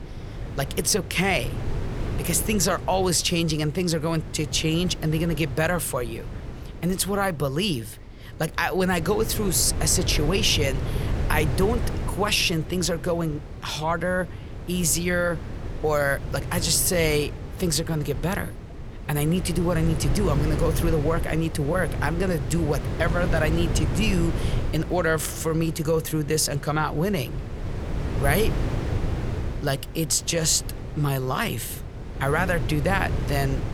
like it's okay because things are always changing and things are going to change and they're going to get better for you. And it's what I believe. Like, I, when I go through a situation, I don't question things are going harder, easier, or like, I just say things are going to get better. And I need to do what I need to do. I'm going to go through the work I need to work. I'm going to do whatever that I need to do in order for me to go through this and come out winning. Right? Like, it's just my life. I'd rather do that than